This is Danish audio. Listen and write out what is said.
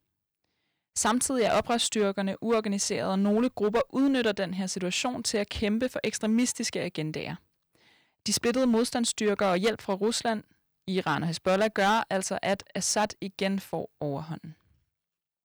Samtidig er oprørsstyrkerne uorganiserede, og nogle grupper udnytter den her situation til at kæmpe for ekstremistiske agendaer. De splittede modstandsstyrker og hjælp fra Rusland Iran og Hezbollah, gør altså, at Assad igen får overhånden.